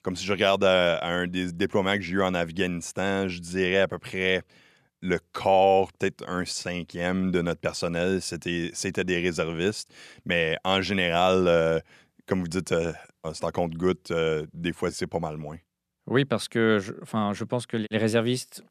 comme si je regarde à, à un des déploiements que j'ai eu en Afghanistan, je dirais à peu près le quart, peut-être un cinquième de notre personnel, c'était, c'était des réservistes. Mais en général, euh, comme vous dites, euh, c'est en compte goutte. Euh, des fois, c'est pas mal moins. Oui, parce que je, enfin, je pense que les réservistes